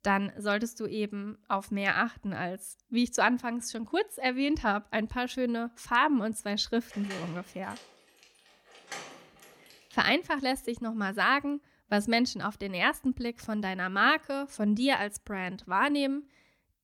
dann solltest du eben auf mehr achten als, wie ich zu Anfangs schon kurz erwähnt habe, ein paar schöne Farben und zwei Schriften so ungefähr. Vereinfacht lässt sich nochmal sagen, was Menschen auf den ersten Blick von deiner Marke, von dir als Brand wahrnehmen,